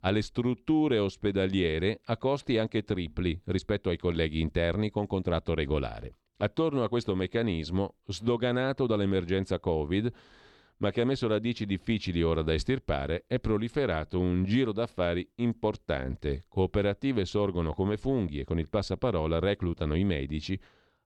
alle strutture ospedaliere, a costi anche tripli rispetto ai colleghi interni con contratto regolare. Attorno a questo meccanismo, sdoganato dall'emergenza Covid, ma che ha messo radici difficili ora da estirpare, è proliferato un giro d'affari importante. Cooperative sorgono come funghi e con il passaparola reclutano i medici,